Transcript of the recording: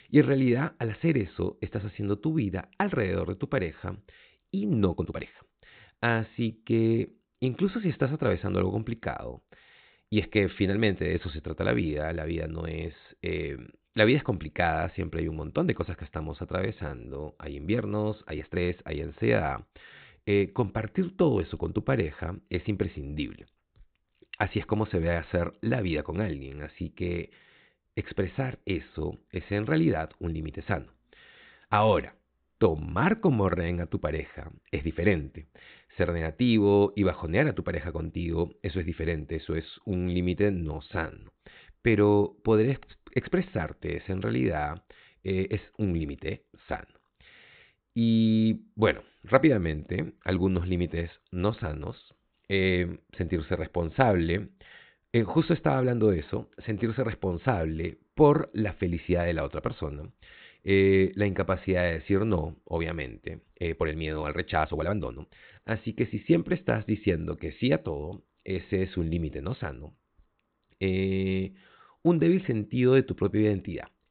y en realidad al hacer eso estás haciendo tu vida alrededor de tu pareja y no con tu pareja. Así que... Incluso si estás atravesando algo complicado, y es que finalmente de eso se trata la vida. La vida no es, eh, la vida es complicada. Siempre hay un montón de cosas que estamos atravesando. Hay inviernos, hay estrés, hay ansiedad. Eh, compartir todo eso con tu pareja es imprescindible. Así es como se ve hacer la vida con alguien. Así que expresar eso es en realidad un límite sano. Ahora. Tomar como rehén a tu pareja es diferente. Ser negativo y bajonear a tu pareja contigo, eso es diferente, eso es un límite no sano. Pero poder expresarte en realidad eh, es un límite sano. Y bueno, rápidamente, algunos límites no sanos. Eh, sentirse responsable. Eh, justo estaba hablando de eso: sentirse responsable por la felicidad de la otra persona, eh, la incapacidad de decir no, obviamente, eh, por el miedo al rechazo o al abandono. Así que si siempre estás diciendo que sí a todo, ese es un límite no sano, eh, un débil sentido de tu propia identidad,